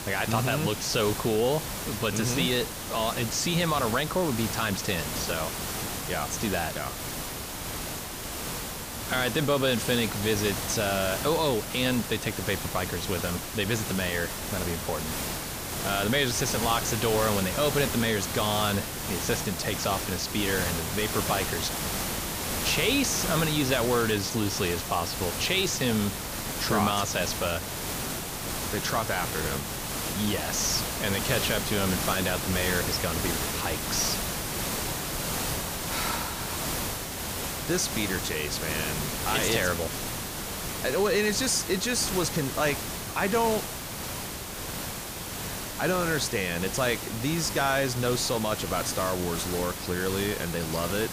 Like I thought mm-hmm. that looked so cool. But to mm-hmm. see it and uh, see him on a rancor would be times 10. So, yeah, let's do that. Yeah. All right. Then Boba and Finnick visit. Uh, oh, oh and they take the vapor bikers with them. They visit the mayor. That'll be important. Uh, the mayor's assistant locks the door. And when they open it, the mayor's gone. The assistant takes off in a speeder and the vapor bikers chase. I'm going to use that word as loosely as possible. Chase him. Trumas Espa. They trot after him. Yes, and they catch up to him and find out the mayor has gone to be with the Pikes. This beater chase, man, it's I, terrible. It's, and it's just, it just was con- like I don't, I don't understand. It's like these guys know so much about Star Wars lore, clearly, and they love it.